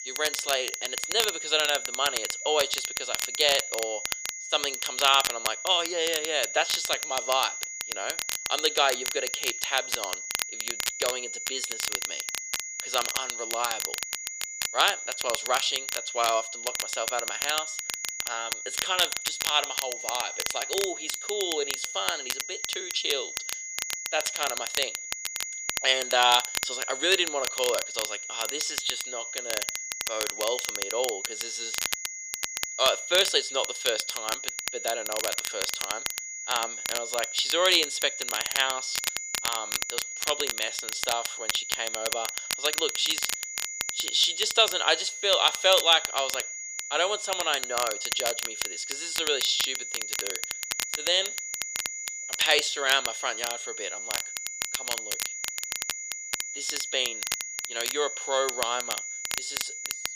you rent late and it's never because I don't have the money, it's always just because I forget or something comes up and I'm like, oh yeah, yeah, yeah, that's just like my vibe." You know, I'm the guy you've got to keep tabs on if you're going into business with me, because I'm unreliable, right? That's why I was rushing. That's why I often lock myself out of my house. Um, it's kind of just part of my whole vibe. It's like, oh, he's cool and he's fun and he's a bit too chilled. That's kind of my thing. And uh, so I was like, I really didn't want to call it because I was like, oh, this is just not going to bode well for me at all. Because this is, uh, firstly, it's not the first time, but but they don't know about the first time. Um, and I was like, she's already inspected my house. Um, there was probably mess and stuff when she came over. I was like, look, she's, she, she just doesn't. I just feel I felt like I was like, I don't want someone I know to judge me for this because this is a really stupid thing to do. So then I paced around my front yard for a bit. I'm like, come on, Luke. This has been, you know, you're a pro rhymer. This is this has